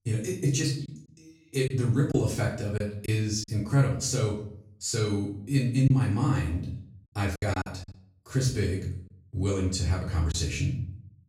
know it, it just it, the ripple effect of it is incredible. So so in in my mind, I've got Chris Big willing to have a conversation,